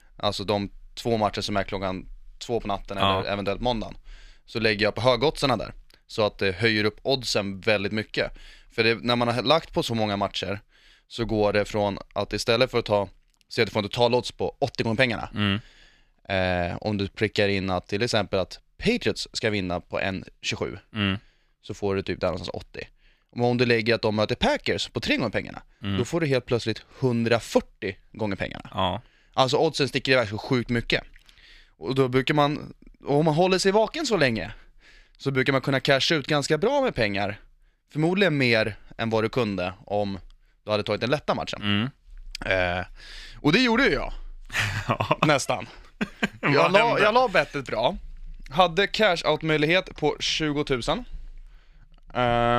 Alltså de två matcher som är klockan 2 på natten ja. eller eventuellt måndag. Så lägger jag på högotserna där Så att det höjer upp oddsen väldigt mycket För det, när man har lagt på så många matcher Så går det från att istället för att ta så att du får en oss på 80 gånger pengarna mm. eh, Om du prickar in att till exempel att Patriots ska vinna på 1.27 mm. Så får du typ där någonstans 80 Men om du lägger att de möter Packers på 3 gånger pengarna mm. Då får du helt plötsligt 140 gånger pengarna ja. Alltså oddsen sticker iväg verkligen sjukt mycket Och då brukar man, och om man håller sig vaken så länge Så brukar man kunna casha ut ganska bra med pengar Förmodligen mer än vad du kunde om du hade tagit den lätta matchen mm. Eh. Och det gjorde ju jag, ja. nästan. Jag la, la bettet bra, hade cash out möjlighet på 20 000 eh,